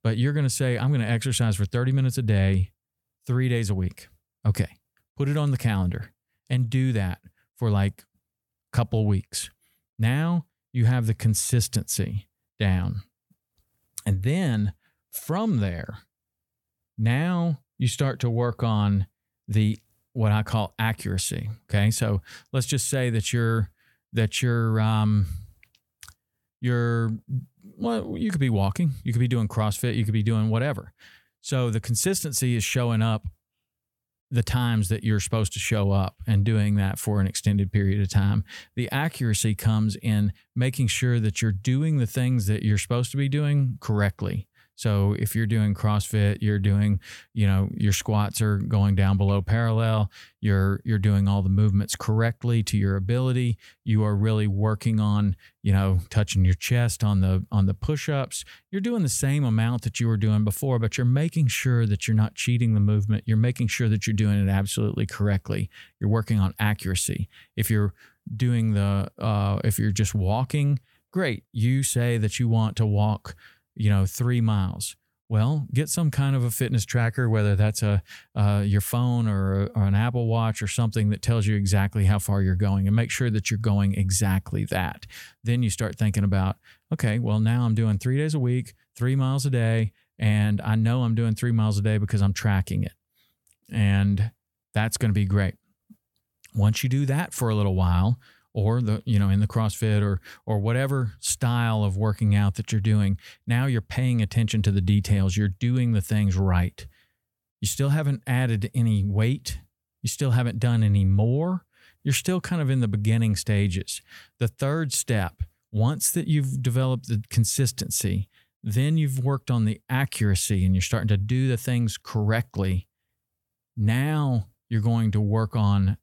but you're going to say i'm going to exercise for 30 minutes a day three days a week okay put it on the calendar and do that for like a couple of weeks now you have the consistency down and then from there now you start to work on the what i call accuracy okay so let's just say that you're that you're um you're well, you could be walking, you could be doing CrossFit, you could be doing whatever. So, the consistency is showing up the times that you're supposed to show up and doing that for an extended period of time. The accuracy comes in making sure that you're doing the things that you're supposed to be doing correctly. So if you're doing CrossFit, you're doing, you know, your squats are going down below parallel. You're you're doing all the movements correctly to your ability. You are really working on, you know, touching your chest on the on the push-ups. You're doing the same amount that you were doing before, but you're making sure that you're not cheating the movement. You're making sure that you're doing it absolutely correctly. You're working on accuracy. If you're doing the, uh, if you're just walking, great. You say that you want to walk. You know, three miles. Well, get some kind of a fitness tracker, whether that's a uh, your phone or, a, or an Apple Watch or something that tells you exactly how far you're going, and make sure that you're going exactly that. Then you start thinking about, okay, well now I'm doing three days a week, three miles a day, and I know I'm doing three miles a day because I'm tracking it, and that's going to be great. Once you do that for a little while. Or the, you know, in the CrossFit or, or whatever style of working out that you're doing, now you're paying attention to the details, you're doing the things right. You still haven't added any weight. You still haven't done any more. You're still kind of in the beginning stages. The third step, once that you've developed the consistency, then you've worked on the accuracy and you're starting to do the things correctly. Now you're going to work on